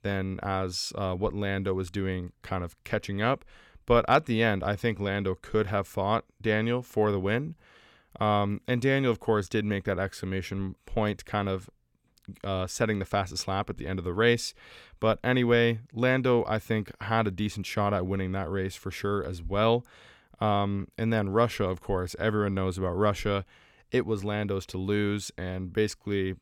than as uh, what lando was doing kind of catching up but at the end, i think lando could have fought daniel for the win. Um, and daniel, of course, did make that exclamation point, kind of uh, setting the fastest lap at the end of the race. but anyway, lando, i think, had a decent shot at winning that race for sure as well. Um, and then russia, of course, everyone knows about russia. it was lando's to lose. and basically,